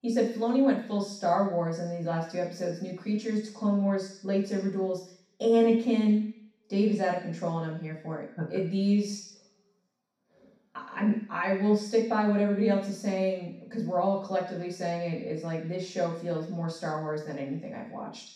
He said "Felony went full Star Wars in these last two episodes. New creatures to Clone Wars, Late Saber Duels, Anakin. Dave is out of control and I'm here for it. it these I, I'm I will stick by what everybody else is saying, because we're all collectively saying it is like this show feels more Star Wars than anything I've watched.